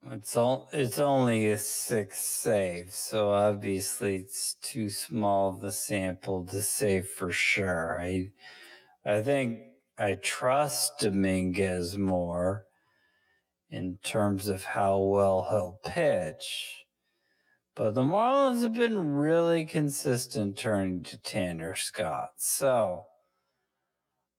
it's, o- it's only a sixth save, so obviously it's too small of a sample to say for sure. I, I think I trust Dominguez more in terms of how well he'll pitch. But the Marlins have been really consistent turning to Tanner Scott. So,